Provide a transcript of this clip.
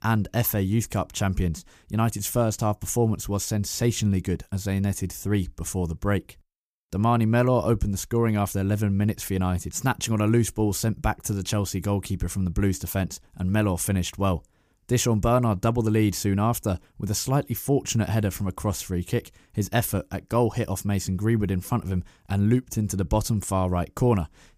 And FA Youth Cup champions. United's first half performance was sensationally good as they netted three before the break. Damani Mellor opened the scoring after 11 minutes for United, snatching on a loose ball sent back to the Chelsea goalkeeper from the Blues defence, and Mellor finished well. Dishon Bernard doubled the lead soon after with a slightly fortunate header from a cross free kick. His effort at goal hit off Mason Greenwood in front of him and looped into the bottom far right corner.